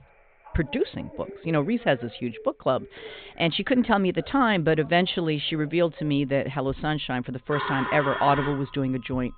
Producing books, you know, Reese has this huge book club, and she couldn't tell me at the time, but eventually she revealed to me that Hello Sunshine, for the first time ever, Audible was doing a joint